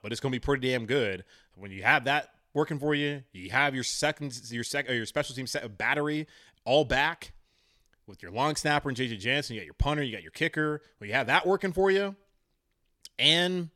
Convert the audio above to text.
but it's gonna be pretty damn good. When you have that working for you, you have your second your sec, your special team set of battery all back with your long snapper and JJ Jansen. You got your punter, you got your kicker, when you have that working for you. And